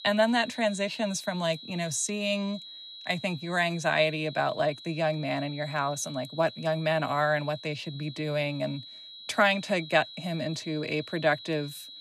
And then that transitions from, like, you know, seeing, I think, your anxiety about, like, the young man in your house and, like, what young men are and what they should be doing, and trying to get him into a productive